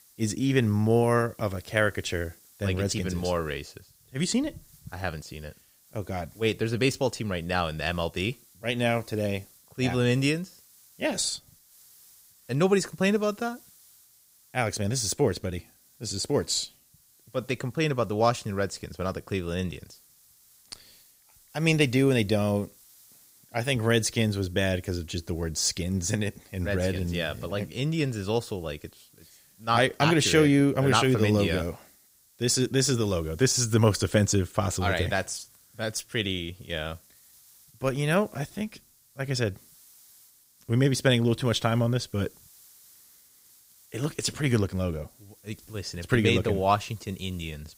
is even more of a caricature than like it's Even is. more racist. Have you seen it? I haven't seen it. Oh god, wait. There's a baseball team right now in the MLB right now today, Cleveland yeah. Indians. Yes. And nobody's complained about that? Alex man, this is sports, buddy. This is sports. But they complain about the Washington Redskins, but not the Cleveland Indians. I mean, they do and they don't. I think Redskins was bad because of just the word skins in it in Redskins, red and red. Yeah, but like, and, like Indians is also like it's, it's not. I, I'm gonna show you I'm gonna show you the logo. India. This is this is the logo. This is the most offensive possible. All right, thing. That's that's pretty yeah. But you know, I think like I said. We may be spending a little too much time on this, but it look it's a pretty good looking logo. It, listen, it it's pretty it made good the Washington Indians,